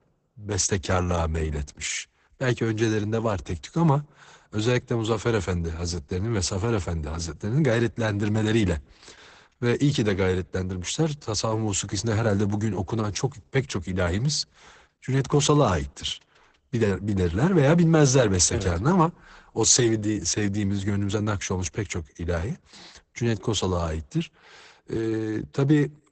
bestekarlığa meyletmiş. Belki öncelerinde var teknik ama özellikle Muzaffer Efendi Hazretleri'nin ve Safer Efendi Hazretleri'nin gayretlendirmeleriyle. Ve iyi ki de gayretlendirmişler. Tasavvuf musikisinde herhalde bugün okunan çok pek çok ilahimiz Cüneyt Kosal'a aittir. bilirler veya bilmezler bestekarını evet. ama o sevdi, sevdiğimiz gönlümüze nakş olmuş pek çok ilahi Cüneyt Kosal'a aittir. Ee, tabii